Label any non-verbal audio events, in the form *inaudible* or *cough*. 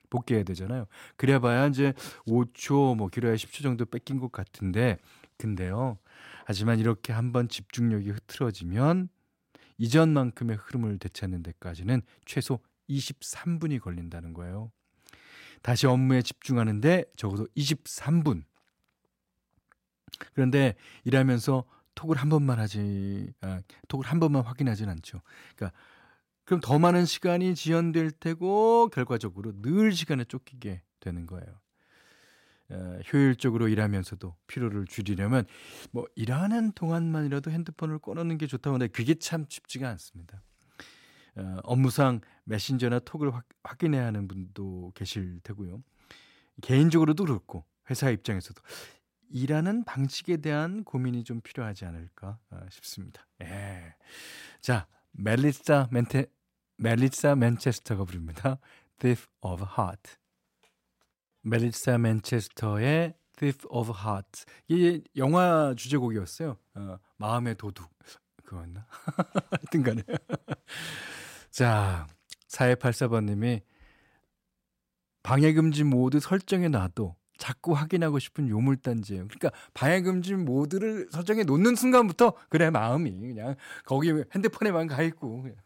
복귀해야 되잖아요. 그래 봐야 이제 5초 뭐 길어야 10초 정도 뺏긴 것 같은데, 근데요. 하지만 이렇게 한번 집중력이 흐트러지면 이전만큼의 흐름을 되찾는 데까지는 최소 23분이 걸린다는 거예요. 다시 업무에 집중하는데 적어도 23분. 그런데 일하면서. 톡을 한 번만 하지, 아, 톡을 한 번만 확인하진 않죠. 그러니까, 그럼 더 많은 시간이 지연될 테고, 결과적으로 늘 시간에 쫓기게 되는 거예요. 아, 효율적으로 일하면서도 피로를 줄이려면, 뭐, 일하는 동안만이라도 핸드폰을 꺼놓는 게 좋다고 하는데, 그게 참 쉽지가 않습니다. 아, 업무상 메신저나 톡을 확, 확인해야 하는 분도 계실 테고요. 개인적으로도 그렇고, 회사 입장에서도. 일하는 방식에 대한 고민이 좀 필요하지 않을까 싶습니다 예. 자, 멜리사, 맨테, 멜리사 맨체스터가 부릅니다 Thief of Heart 멜리사 맨체스터의 Thief of Heart 이게 영화 주제곡이었어요 어. 마음의 도둑 그거였나? *웃음* 하여튼간에 *웃음* 자, 사회84번님이 방해금지 모드 설정해놔도 자꾸 확인하고 싶은 요물단지예요. 그러니까 방해금지 모드를 설정해 놓는 순간부터 그래 마음이 그냥 거기 핸드폰에만 가있고